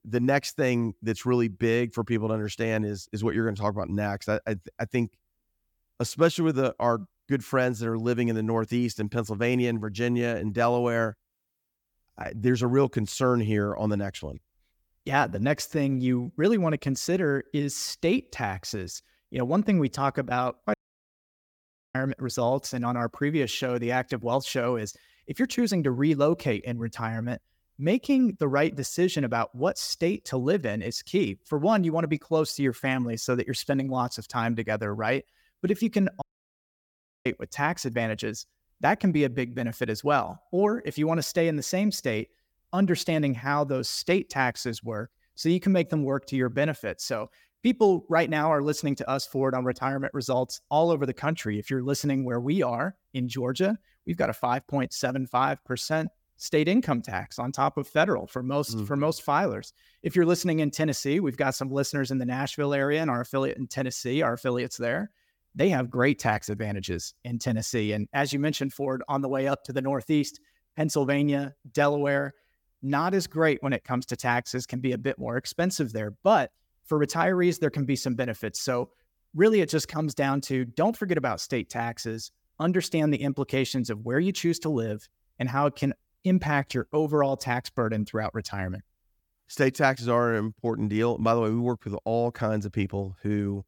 The next thing that's really big for people to understand is, is what you're going to talk about next. I, I, I think, especially with the, our good friends that are living in the Northeast and Pennsylvania and Virginia and Delaware. There's a real concern here on the next one. Yeah. The next thing you really want to consider is state taxes. You know, one thing we talk about quite retirement results and on our previous show, the Active Wealth Show, is if you're choosing to relocate in retirement, making the right decision about what state to live in is key. For one, you want to be close to your family so that you're spending lots of time together, right? But if you can state with tax advantages, that can be a big benefit as well or if you want to stay in the same state understanding how those state taxes work so you can make them work to your benefit so people right now are listening to us forward on retirement results all over the country if you're listening where we are in Georgia we've got a 5.75% state income tax on top of federal for most mm. for most filers if you're listening in Tennessee we've got some listeners in the Nashville area and our affiliate in Tennessee our affiliates there they have great tax advantages in Tennessee. And as you mentioned, Ford, on the way up to the Northeast, Pennsylvania, Delaware, not as great when it comes to taxes, can be a bit more expensive there. But for retirees, there can be some benefits. So really, it just comes down to don't forget about state taxes. Understand the implications of where you choose to live and how it can impact your overall tax burden throughout retirement. State taxes are an important deal. By the way, we work with all kinds of people who